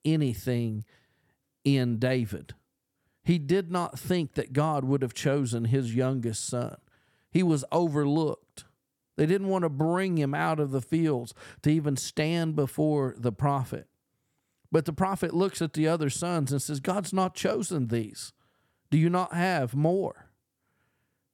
anything in David. He did not think that God would have chosen his youngest son. He was overlooked. They didn't want to bring him out of the fields to even stand before the prophet. But the prophet looks at the other sons and says, God's not chosen these. Do you not have more?